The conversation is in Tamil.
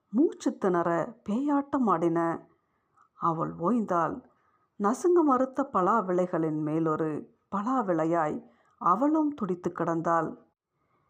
மூச்சு திணற பேயாட்டமாடின அவள் ஓய்ந்தாள் நசுங்க மறுத்த பலா விளைகளின் மேலொரு பலா விளையாய் அவளும் துடித்து கிடந்தாள்